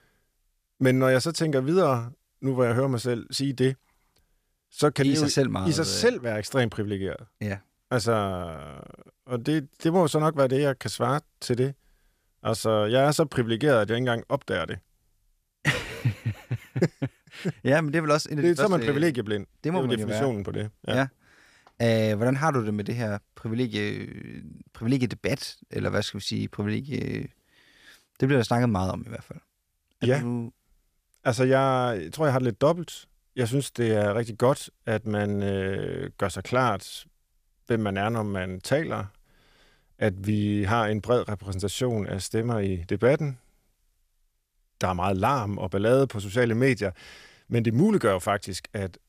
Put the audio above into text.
Men når jeg så tænker videre, nu hvor jeg hører mig selv sige det, så kan I det sig jo, selv meget i sig selv være ekstremt privilegeret. Ja. Altså, Og det, det må jo så nok være det, jeg kan svare til det. Altså, Jeg er så privilegeret, at jeg ikke engang opdager det. Ja, men det er vel også en af første... Det er de man de flerste... privilegieblind, det er definitionen på det. Ja. Ja. Øh, hvordan har du det med det her privilegie... privilegiedebat, eller hvad skal vi sige, privilegie... Det bliver der snakket meget om i hvert fald. At ja. Du... Altså jeg tror, jeg har det lidt dobbelt. Jeg synes, det er rigtig godt, at man øh, gør sig klart, hvem man er, når man taler. At vi har en bred repræsentation af stemmer i debatten. Der er meget larm og ballade på sociale medier. Men det muliggør jo faktisk, at